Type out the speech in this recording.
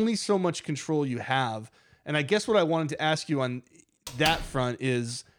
so much control you have. And I guess what I wanted to ask you on that front is: